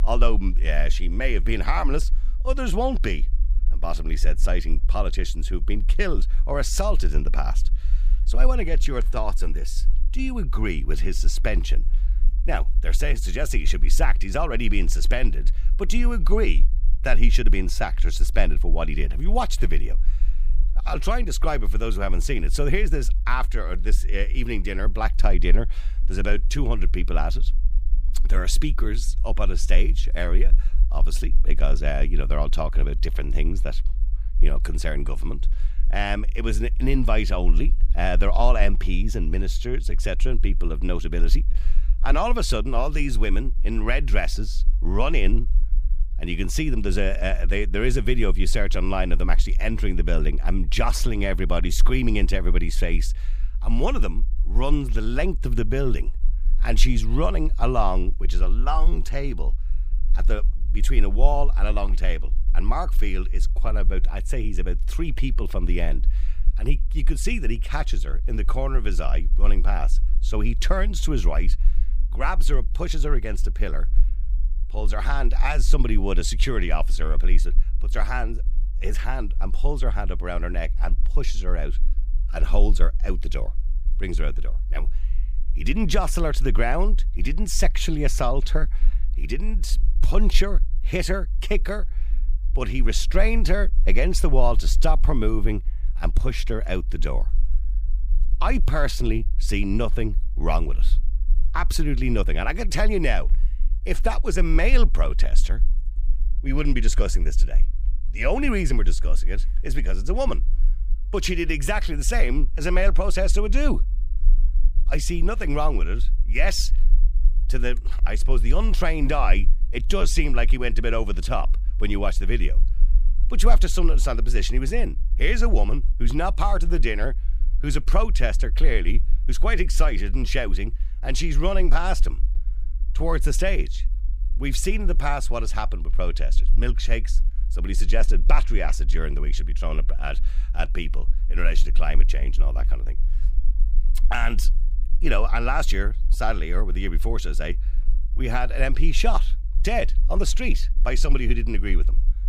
Although yeah, she may have been harmless, others won't be and Bottomley said citing politicians who've been killed or assaulted in the past. So I want to get your thoughts on this. Do you agree with his suspension? Now, they're suggesting he should be sacked. He's already been suspended. But do you agree that he should have been sacked or suspended for what he did? Have you watched the video? I'll try and describe it for those who haven't seen it. So here's this after or this evening dinner, black tie dinner. There's about 200 people at it. There are speakers up on a stage area. Obviously, because uh, you know they're all talking about different things that you know concern government. Um, it was an, an invite only. Uh, they're all MPs and ministers, etc., and people of notability. And all of a sudden, all these women in red dresses run in, and you can see them. A, uh, they, there is a video if you search online of them actually entering the building and jostling everybody, screaming into everybody's face. And one of them runs the length of the building, and she's running along, which is a long table. At the, between a wall and a long table. And Mark Field is quite about, I'd say he's about three people from the end. And he, you could see that he catches her in the corner of his eye running past. So he turns to his right, grabs her, pushes her against a pillar, pulls her hand as somebody would, a security officer or a police puts her hand, his hand, and pulls her hand up around her neck and pushes her out and holds her out the door, brings her out the door. Now, he didn't jostle her to the ground, he didn't sexually assault her. He didn't punch her, hit her, kick her, but he restrained her against the wall to stop her moving and pushed her out the door. I personally see nothing wrong with it. Absolutely nothing. And I can tell you now if that was a male protester, we wouldn't be discussing this today. The only reason we're discussing it is because it's a woman. But she did exactly the same as a male protester would do. I see nothing wrong with it. Yes. To the I suppose the untrained eye, it does seem like he went a bit over the top when you watch the video. But you have to suddenly understand the position he was in. Here's a woman who's not part of the dinner, who's a protester clearly, who's quite excited and shouting, and she's running past him towards the stage. We've seen in the past what has happened with protesters. Milkshakes, somebody suggested battery acid during the week should be thrown at at people in relation to climate change and all that kind of thing. And you know and last year sadly or with the year before so to say we had an mp shot dead on the street by somebody who didn't agree with him